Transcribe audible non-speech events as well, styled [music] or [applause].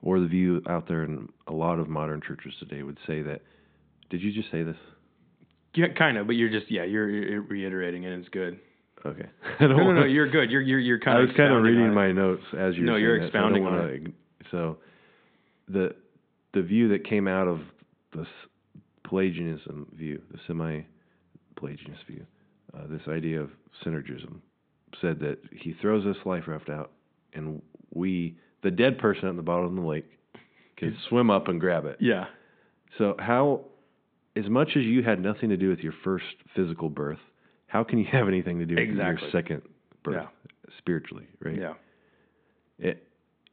or the view out there in a lot of modern churches today would say that: Did you just say this? Yeah, Kind of, but you're just, yeah, you're, you're reiterating it, and it's good. Okay. [laughs] no, no, no, you're good. You're, you're, you're kind of. I was kind of reading my notes as you're No, you're expounding that, so on it. Wanna, so, the, the view that came out of this Pelagianism view, the semi Pelagianist view, uh, this idea of synergism, said that he throws this life raft out and we, the dead person at the bottom of the lake, can [laughs] swim up and grab it. Yeah. So, how, as much as you had nothing to do with your first physical birth, how can you have anything to do exactly. with your second birth yeah. spiritually? Right? Yeah. It,